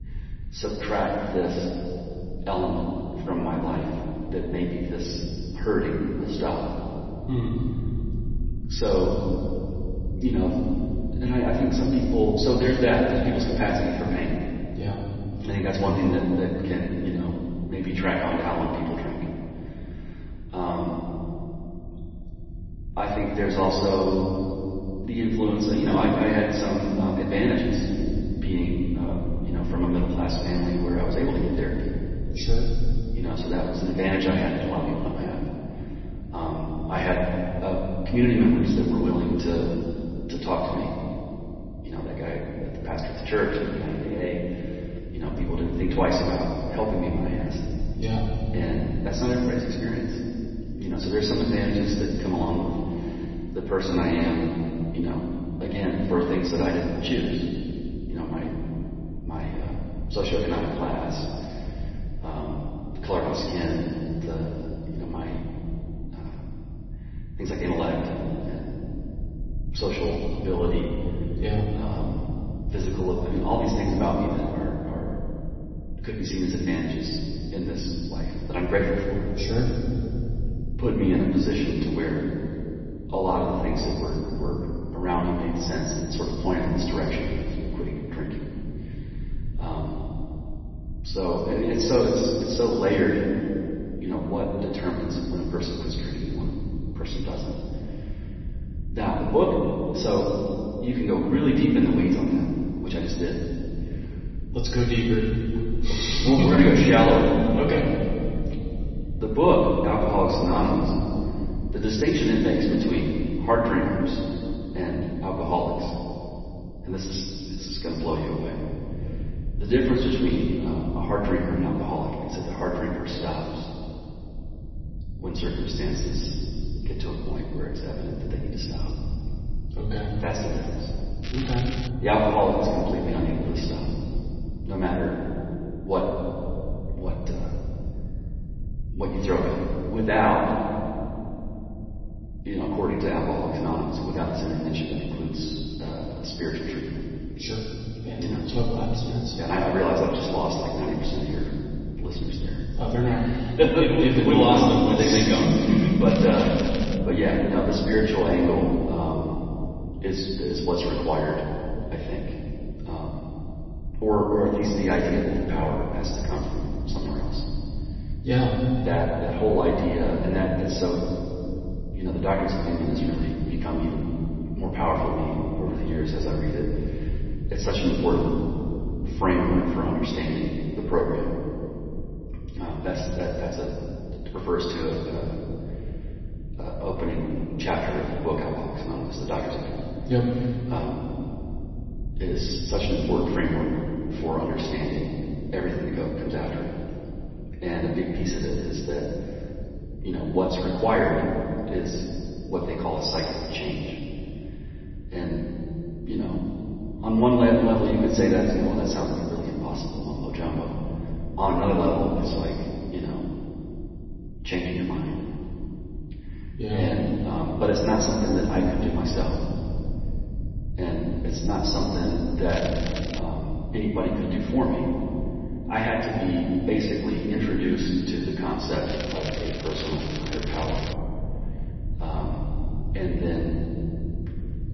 subtract this element from my life, that maybe this hurting will stop. Hmm. So, you know. And I, I think some people, so there's that. There's people's capacity for pain. Yeah, I think that's one thing that, that can you know maybe track on to how long people drink. Um, I think there's also the influence. You know, I I had some uh, advantages being, uh, you know, from a middle class family where I was able to get therapy. Sure. You know, so that was an advantage I had that a lot of people don't have. Um, I had uh, community members that were willing to, to talk to me you know that guy the pastor at the church and the guy in aa you know people didn't think twice about helping me when i asked yeah and that's not everybody's experience you know so there's some advantages that come along with the person i am you know again for things that i didn't choose you know my my uh, socioeconomic class um, the color of my skin the you know my uh, things like intellect and and social ability yeah. Um, physical I mean all these things about me that are are could be seen as advantages in this life that I'm grateful for. Sure. Put me in a position to where a lot of the things that were were around me made sense and sort of pointed in this direction of quitting drinking. Um so I mean, it's so it's it's so layered you know what determines when a person quits drinking and when a person doesn't. Now, the book so you can go really deep in the weeds on that, which I just did. Let's go deeper. we're we're going to go shallower. Okay. The book Alcoholics Anonymous, the distinction it makes between hard drinkers and alcoholics, and this is this is going to blow you away. The difference between uh, a hard drinker and an alcoholic is that the hard drinker stops when circumstances get to a point where it's evident that they need to stop. Okay. That's the difference. Okay. The alcoholic is completely unable to stop, no matter what what uh, what you throw at him, without, you know, according to Alcoholics Anonymous, without this intervention that includes uh, a spiritual treatment. Sure. And, you know, total abstinence. Yeah. And I, I realize I've just lost like 90% of your listeners there. Oh, but. they're not. They've, we they've been we lost gone. them. They've been gone. but, uh, but yeah, no, the spiritual angle, um, is is what's required, I think, um, or or at least the idea that the power has to come from somewhere else. Yeah, that that whole idea and that that's so, you know, the doctor's opinion has really become even more powerful to me over the years as I read it. It's such an important framework for understanding the program. um, That's that that's a refers to a, a, a opening. Chapter of the book Alcoholics Anonymous, the doctor's opinion. Yep. Um, it is such an important framework for understanding everything that go- comes after it, and a big piece of it is that, you know, what's required is what they call a psychic change. And, you know, on one le- level you could say that's you know well that sounds like really impossible mumbo jumbo. On another level, it's like you know, changing your mind. Yeah. And um, but it's not something that I could do myself. And it's not something that um, anybody could do for me. I had to be basically introduced to the concept of a personal higher power. Um, and then